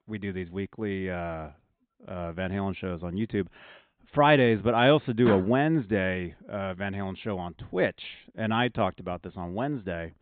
I we do these weekly uh, uh, Van Halen shows on YouTube Fridays, but I also do a Wednesday uh, Van Halen show on Twitch. And I talked about this on Wednesday.